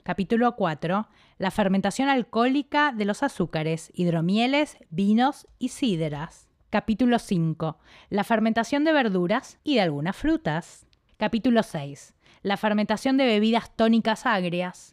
Capítulo 4. La fermentación alcohólica de los azúcares, hidromieles, vinos y sidras. Capítulo 5. La fermentación de verduras y de algunas frutas. Capítulo 6. La fermentación de bebidas tónicas agrias.